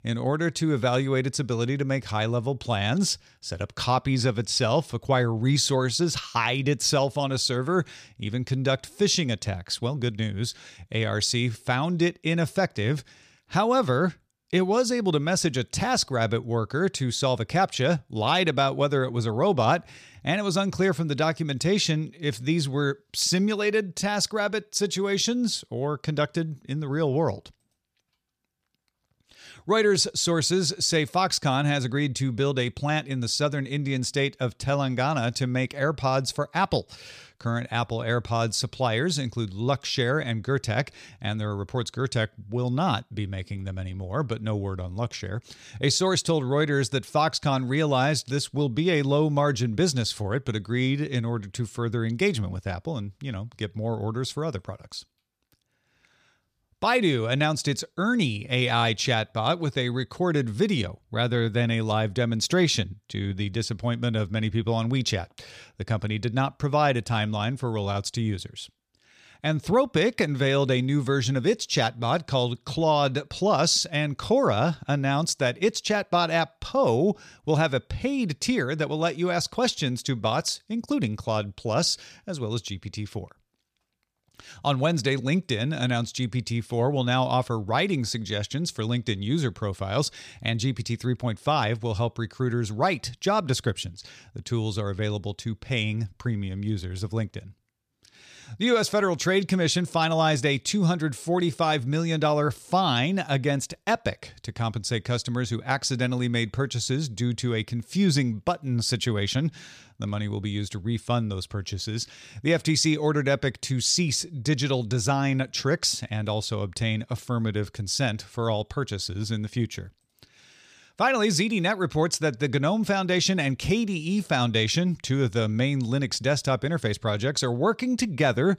in order to evaluate its ability to make high level plans, set up copies of itself, acquire resources, hide itself on a server, even conduct phishing attacks. Well, good news ARC found it ineffective. However, it was able to message a TaskRabbit worker to solve a CAPTCHA, lied about whether it was a robot, and it was unclear from the documentation if these were simulated TaskRabbit situations or conducted in the real world reuters sources say foxconn has agreed to build a plant in the southern indian state of telangana to make airpods for apple current apple airpods suppliers include luxshare and gertek and there are reports gertek will not be making them anymore but no word on luxshare a source told reuters that foxconn realized this will be a low margin business for it but agreed in order to further engagement with apple and you know get more orders for other products Baidu announced its Ernie AI chatbot with a recorded video rather than a live demonstration, to the disappointment of many people on WeChat. The company did not provide a timeline for rollouts to users. Anthropic unveiled a new version of its chatbot called Claude Plus, and Cora announced that its chatbot app, Poe, will have a paid tier that will let you ask questions to bots, including Claude Plus, as well as GPT-4. On Wednesday, LinkedIn announced GPT-4 will now offer writing suggestions for LinkedIn user profiles and GPT-3.5 will help recruiters write job descriptions. The tools are available to paying premium users of LinkedIn. The U.S. Federal Trade Commission finalized a $245 million fine against Epic to compensate customers who accidentally made purchases due to a confusing button situation. The money will be used to refund those purchases. The FTC ordered Epic to cease digital design tricks and also obtain affirmative consent for all purchases in the future. Finally, ZDNet reports that the GNOME Foundation and KDE Foundation, two of the main Linux desktop interface projects, are working together